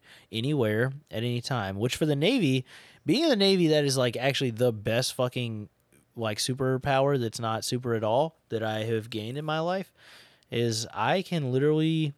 anywhere at any time which for the Navy, being in the Navy that is like actually the best fucking like superpower that's not super at all that I have gained in my life. Is I can literally